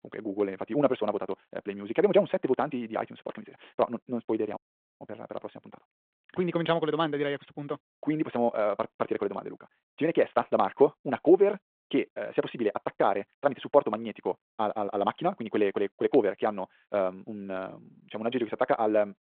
comunque è Google e infatti una persona ha votato eh, Play Music. E abbiamo già un sette votanti di iTunes, porca miseria. Però non, non spoileriamo per, per la prossima puntata. Quindi cominciamo con le domande, direi, a questo punto. Quindi possiamo eh, par- partire con le domande, Luca. Ci viene chiesta da Marco una cover che eh, sia possibile attaccare tramite supporto magnetico al, al, alla macchina, quindi quelle, quelle, quelle cover che hanno um, un, uh, diciamo un aggeggio che si attacca al, um,